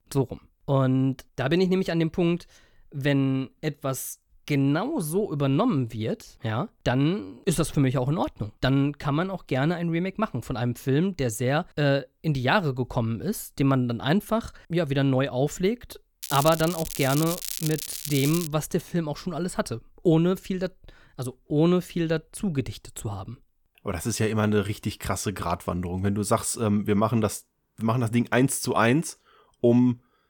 So rum. Und da bin ich nämlich an dem Punkt, wenn etwas genau so übernommen wird, ja, dann ist das für mich auch in Ordnung. Dann kann man auch gerne ein Remake machen von einem Film, der sehr äh, in die Jahre gekommen ist, den man dann einfach ja, wieder neu auflegt, aber dann auch gerne mit dem, was der Film auch schon alles hatte. Ohne viel dazu, also ohne viel gedichtet zu haben. Aber das ist ja immer eine richtig krasse Gratwanderung, wenn du sagst, ähm, wir machen das, wir machen das Ding eins zu eins, um